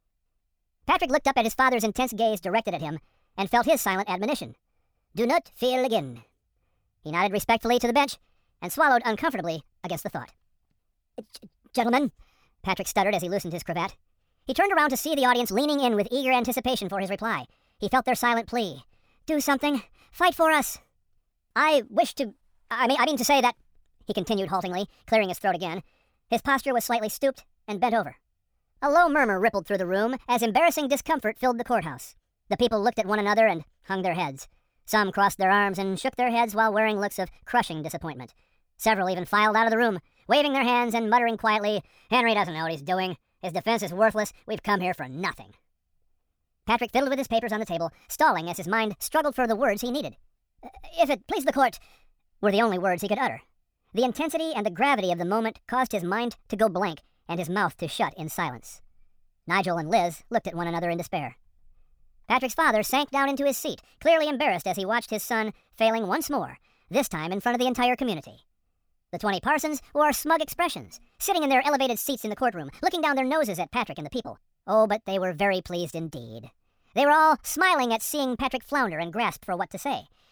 Patrick looked up at his father's intense gaze directed at him. And felt his silent admonition. Do not feel again. He nodded respectfully to the bench and swallowed uncomfortably against the thought. G- gentlemen, Patrick stuttered as he loosened his cravat. He turned around to see the audience leaning in with eager anticipation for his reply. He felt their silent plea. Do something. Fight for us. I wish to. I mean I mean to say that he continued haltingly clearing his throat again his posture was slightly stooped and bent over a low murmur rippled through the room as embarrassing discomfort filled the courthouse the people looked at one another and hung their heads some crossed their arms and shook their heads while wearing looks of crushing disappointment several even filed out of the room waving their hands and muttering quietly Henry doesn't know what he's doing. His defense is worthless. We've come here for nothing. Patrick fiddled with his papers on the table, stalling as his mind struggled for the words he needed. If it please the court, were the only words he could utter. The intensity and the gravity of the moment caused his mind to go blank and his mouth to shut in silence. Nigel and Liz looked at one another in despair. Patrick's father sank down into his seat, clearly embarrassed as he watched his son failing once more, this time in front of the entire community. The twenty parsons wore smug expressions, sitting in their elevated seats in the courtroom, looking down their noses at Patrick and the people. Oh, but they were very pleased indeed. They were all smiling at seeing Patrick flounder and grasp for what to say.